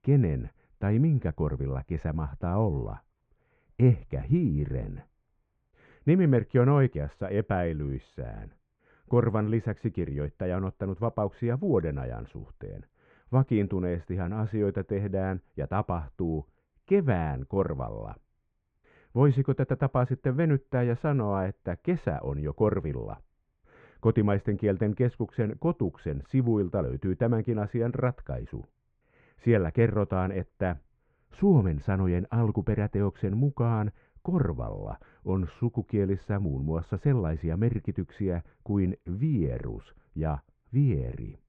kenen tai minkä korvilla kesä mahtaa olla. Ehkä hiiren. Nimimerkki on oikeassa epäilyissään. Korvan lisäksi kirjoittaja on ottanut vapauksia vuoden ajan suhteen. Vakiintuneestihan asioita tehdään ja tapahtuu kevään korvalla. Voisiko tätä tapaa sitten venyttää ja sanoa, että kesä on jo korvilla? Kotimaisten kielten keskuksen kotuksen sivuilta löytyy tämänkin asian ratkaisu. Siellä kerrotaan, että Suomen sanojen alkuperäteoksen mukaan Korvalla on sukukielissä muun muassa sellaisia merkityksiä kuin vierus ja vieri.